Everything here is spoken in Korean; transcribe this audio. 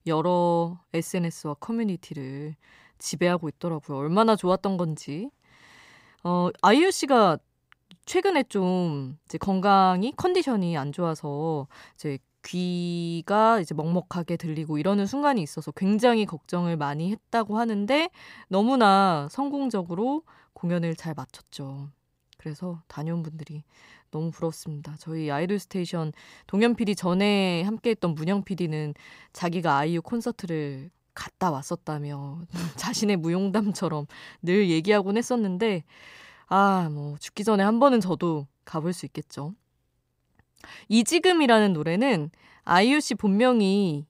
여러 SNS와 커뮤니티를 지배하고 있더라고요. 얼마나 좋았던 건지. 어 아이유 씨가 최근에 좀 이제 건강이 컨디션이 안 좋아서 이제 귀가 이제 먹먹하게 들리고 이러는 순간이 있어서 굉장히 걱정을 많이 했다고 하는데 너무나 성공적으로 공연을 잘 마쳤죠 그래서 다녀온 분들이 너무 부럽습니다 저희 아이돌 스테이션 동현 PD 전에 함께했던 문영 PD는 자기가 아이유 콘서트를 갔다 왔었다며 자신의 무용담처럼 늘 얘기하곤 했었는데 아뭐 죽기 전에 한 번은 저도 가볼 수 있겠죠 이 지금이라는 노래는 아이유씨 본명이